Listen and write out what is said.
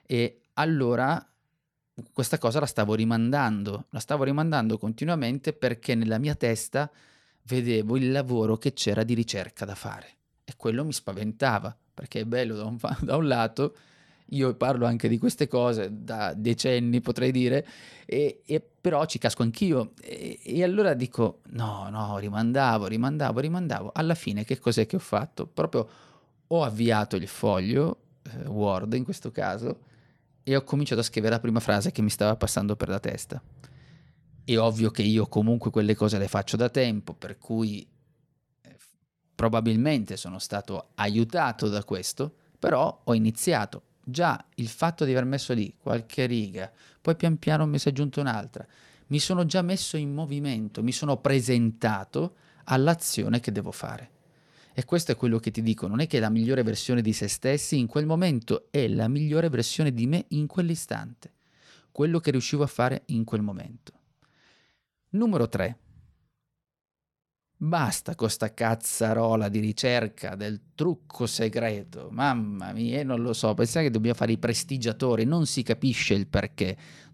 e allora questa cosa la stavo rimandando, la stavo rimandando continuamente perché nella mia testa vedevo il lavoro che c'era di ricerca da fare. E quello mi spaventava, perché è bello da un, fa- da un lato... Io parlo anche di queste cose da decenni, potrei dire, e, e però ci casco anch'io. E, e allora dico, no, no, rimandavo, rimandavo, rimandavo. Alla fine che cos'è che ho fatto? Proprio ho avviato il foglio, eh, Word in questo caso, e ho cominciato a scrivere la prima frase che mi stava passando per la testa. È ovvio che io comunque quelle cose le faccio da tempo, per cui eh, probabilmente sono stato aiutato da questo, però ho iniziato già il fatto di aver messo lì qualche riga, poi pian piano mi si è aggiunta un'altra. Mi sono già messo in movimento, mi sono presentato all'azione che devo fare. E questo è quello che ti dico, non è che è la migliore versione di se stessi in quel momento è la migliore versione di me in quell'istante, quello che riuscivo a fare in quel momento. Numero 3 Basta con questa cazzarola di ricerca del trucco segreto, mamma mia, non lo so, pensa che dobbiamo fare i prestigiatori, non si capisce il perché,